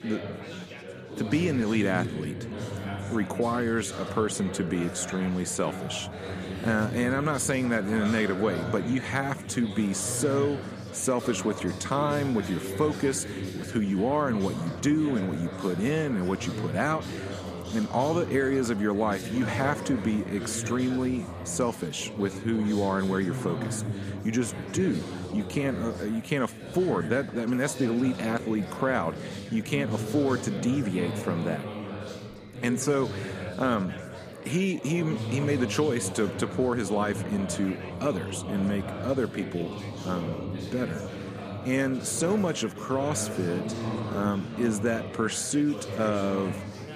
the to be an elite athlete requires a person to be extremely selfish uh, and i'm not saying that in a negative way but you have to be so selfish with your time with your focus with who you are and what you do and what you put in and what you put out in all the areas of your life you have to be extremely selfish with who you are and where you're focused you just do you can not uh, you can't afford that i mean that's the elite athlete crowd you can't afford to deviate from that and so um he he he made the choice to to pour his life into others and make other people um better and so much of crossfit um is that pursuit of